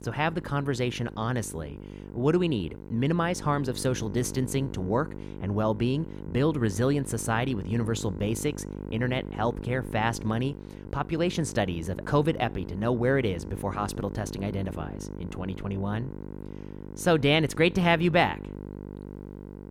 so have the conversation honestly. What do we need? Minimize harms of social distancing to work and well being, build resilient society with universal basics, internet, healthcare, fast money, population studies of COVID epi to know where it is before hospital testing identifies in 2021. So, Dan, it's great to have you back.